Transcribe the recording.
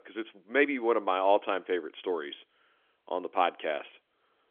because it's maybe one of my all-time favorite stories on the podcast